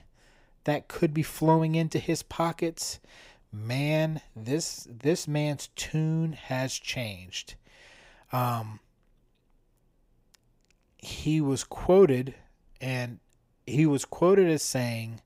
that could be flowing into his pockets man this this man's tune has changed um he was quoted and he was quoted as saying,